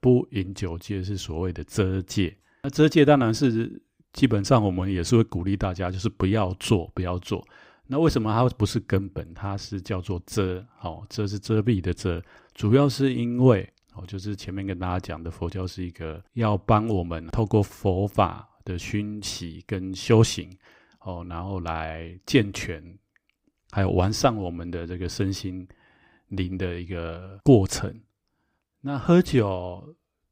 不饮酒戒是所谓的遮戒。那遮戒当然是基本上我们也是会鼓励大家，就是不要做，不要做。那为什么它不是根本？它是叫做遮。哦，遮是遮蔽的遮，主要是因为哦，就是前面跟大家讲的，佛教是一个要帮我们透过佛法的熏习跟修行，哦，然后来健全。还有完善我们的这个身心灵的一个过程。那喝酒